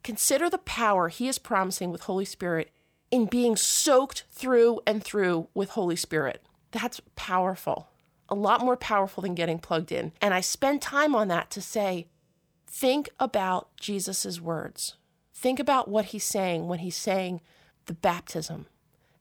Consider the power he is promising with Holy Spirit in being soaked through and through with Holy Spirit. That's powerful. A lot more powerful than getting plugged in. And I spend time on that to say, think about Jesus' words. Think about what he's saying when he's saying the baptism